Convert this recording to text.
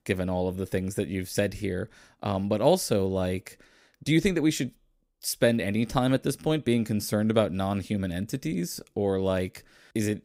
given all of the things that you've said here. Um, but also, like, do you think that we should spend any time at this point being concerned about non human entities? Or, like, is it